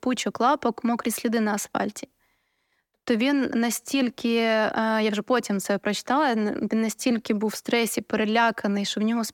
пучок, лапок мокрі сліди на асфальті. То він настільки, е, я вже потім це прочитала, він настільки був в стресі, переляканий, що в нього